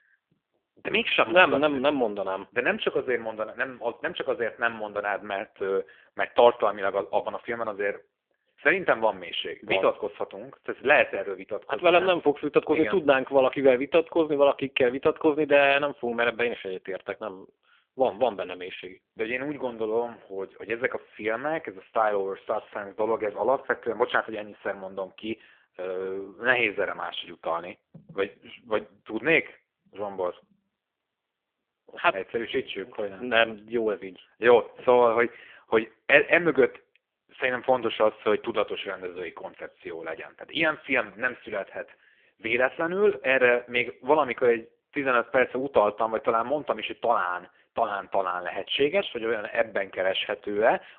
de mégsem mondanád, nem, Nem, nem mondanám. De, de nem csak azért mondanád, nem, az, nem csak azért nem mondanád, mert, mert tartalmilag a, abban a filmen azért Szerintem van mélység. Van. Vitatkozhatunk, tehát lehet erről vitatkozni. Hát velem nem, nem. fogsz vitatkozni. Igen. Tudnánk valakivel vitatkozni, valakikkel vitatkozni, de nem fogunk, mert ebben én is egyetértek. Van, van benne mélység. De ugye én úgy gondolom, hogy, hogy ezek a filmek, ez a style over substance dolog, ez alapvetően, bocsánat, hogy ennyiszer mondom ki, nehéz erre máshogy utalni. Vagy, vagy tudnék, Zsombor? Hát. Egyszerűsítsük, hogy. Nem, jó ez így. Jó, szóval, hogy, hogy emögött. E szerintem fontos az, hogy tudatos rendezői koncepció legyen. Tehát ilyen film nem születhet véletlenül, erre még valamikor egy 15 perce utaltam, vagy talán mondtam is, hogy talán, talán, talán lehetséges, vagy olyan ebben kereshető